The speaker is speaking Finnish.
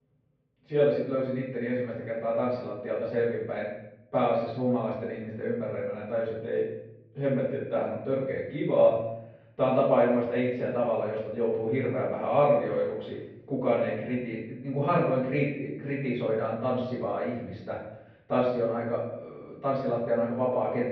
siellä sitten löysin itteni ensimmäistä kertaa tanssilattialta selvinpäin, pääasiassa humalaisten ihmisten ympäröimänä. Ja tajusin, että ei hemmetti, että tämähän on törkeän kivaa. Tämä on tapa ilmaista itseä tavalla, josta joutuu hirveän vähän arvioiduksi. Kukaan ei kriti... Niin kuin harvoin kritisoidaan tanssivaa ihmistä. Tanssi on aika... Tanssilattia on aika vapaa